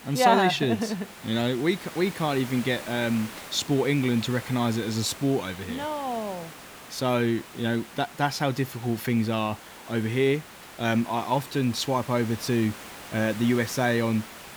And yeah. so they should. You know, we we can't even get um, Sport England to recognise it as a sport over here. No. So you know that, that's how difficult things are over here. Um, I often swipe over to uh, the USA on